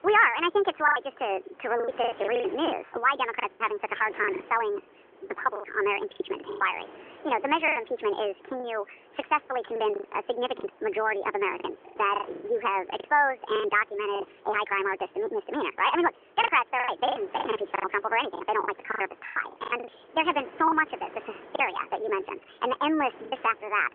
We are. And I think it's why, just to to relate this to recent news, why Democrats are having such a hard time selling the public on their impeachment inquiry. You know, the measure of impeachment is can you successfully convince a significant majority of Americans that you have exposed and documented a high crime or misdemeanor, right? I mean, look, Democrats they're right. They can they can impeach Donald Trump over anything if they don't like the color of his tie. And there have been so much of this, this hysteria that you mentioned and the endless this after that,